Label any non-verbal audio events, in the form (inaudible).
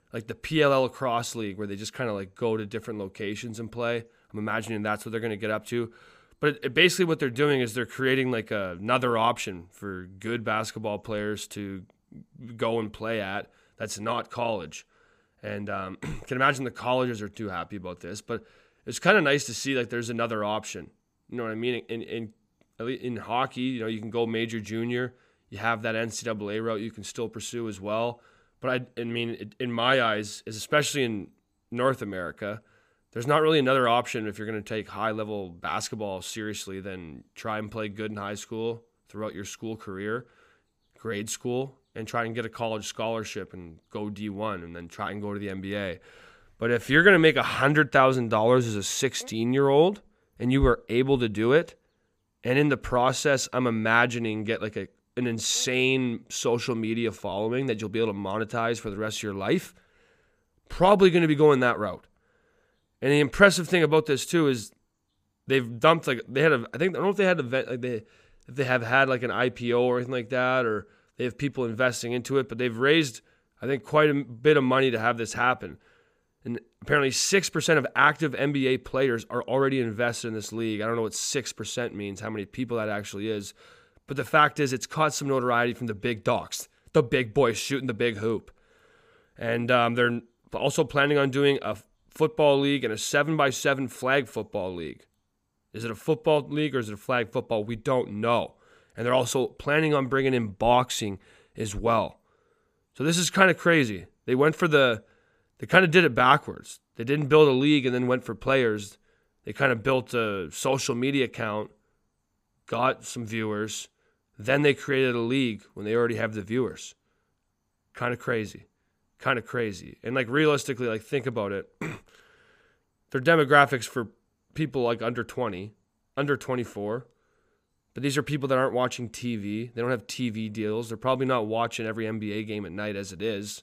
like the PLL cross league where they just kind of like go to different locations and play. I'm imagining that's what they're going to get up to but basically what they're doing is they're creating like a, another option for good basketball players to go and play at that's not college and you um, (clears throat) can imagine the colleges are too happy about this but it's kind of nice to see like there's another option you know what i mean in, in, at least in hockey you know you can go major junior you have that ncaa route you can still pursue as well but i, I mean it, in my eyes especially in north america there's not really another option if you're going to take high level basketball seriously then try and play good in high school throughout your school career, grade school and try and get a college scholarship and go D1 and then try and go to the NBA. But if you're going to make $100,000 as a 16-year-old and you were able to do it and in the process I'm imagining get like a an insane social media following that you'll be able to monetize for the rest of your life, probably going to be going that route and the impressive thing about this too is they've dumped like they had a i think i don't know if they had a like they if they have had like an ipo or anything like that or they have people investing into it but they've raised i think quite a bit of money to have this happen and apparently 6% of active nba players are already invested in this league i don't know what 6% means how many people that actually is but the fact is it's caught some notoriety from the big docs the big boys shooting the big hoop and um, they're also planning on doing a Football league and a seven by seven flag football league. Is it a football league or is it a flag football? We don't know. And they're also planning on bringing in boxing as well. So this is kind of crazy. They went for the, they kind of did it backwards. They didn't build a league and then went for players. They kind of built a social media account, got some viewers. Then they created a league when they already have the viewers. Kind of crazy. Kind of crazy, and like realistically, like think about it. (clears throat) they're demographics for people like under twenty, under twenty-four, but these are people that aren't watching TV. They don't have TV deals. They're probably not watching every NBA game at night as it is.